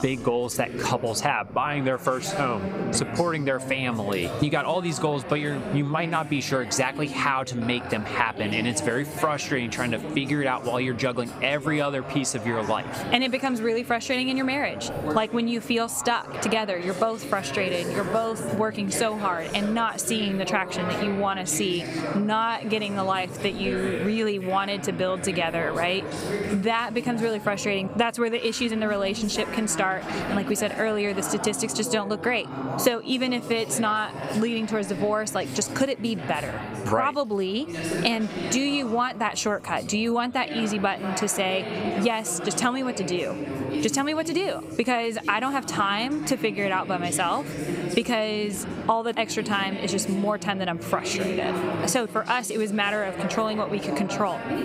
big goals that couples have buying their first home Supporting their family. You got all these goals, but you're, you might not be sure exactly how to make them happen. And it's very frustrating trying to figure it out while you're juggling every other piece of your life. And it becomes really frustrating in your marriage. Like when you feel stuck together, you're both frustrated, you're both working so hard and not seeing the traction that you wanna see, not getting the life that you really wanted to build together, right? That becomes really frustrating. That's where the issues in the relationship can start. And like we said earlier, the statistics just don't look great. So, even if it's not leading towards divorce, like, just could it be better? Probably. Right. And do you want that shortcut? Do you want that easy button to say, yes, just tell me what to do? Just tell me what to do because I don't have time to figure it out by myself because all the extra time is just more time that I'm frustrated. So, for us, it was a matter of controlling what we could control.